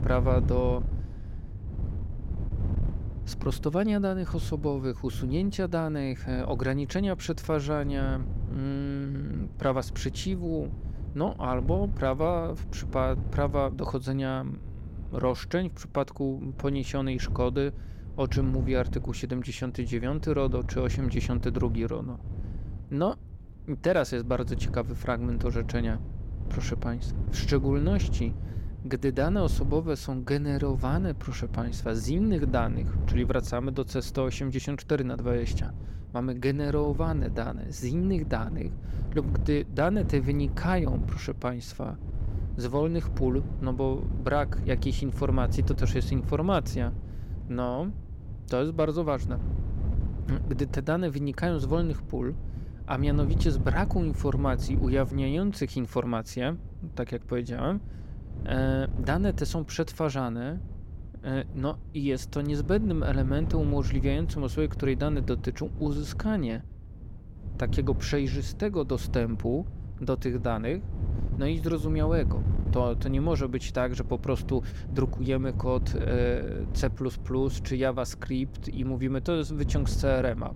prawa do sprostowania danych osobowych, usunięcia danych, ograniczenia przetwarzania, mm, prawa sprzeciwu, no, albo prawa, w przypa- prawa dochodzenia roszczeń w przypadku poniesionej szkody, o czym mówi artykuł 79 RODO czy 82 RODO. No i teraz jest bardzo ciekawy fragment orzeczenia, proszę Państwa. W szczególności, gdy dane osobowe są generowane, proszę Państwa, z innych danych, czyli wracamy do C184 na 20, mamy generowane dane z innych danych lub gdy dane te wynikają, proszę Państwa, z wolnych pól, no bo brak jakiejś informacji to też jest informacja. No, to jest bardzo ważne. Gdy te dane wynikają z wolnych pól, a mianowicie, z braku informacji ujawniających informacje, tak jak powiedziałem, dane te są przetwarzane, no i jest to niezbędnym elementem umożliwiającym osobie, której dane dotyczą, uzyskanie takiego przejrzystego dostępu do tych danych, no i zrozumiałego. To, to nie może być tak, że po prostu drukujemy kod C++ czy Javascript i mówimy, to jest wyciąg z CRM-a,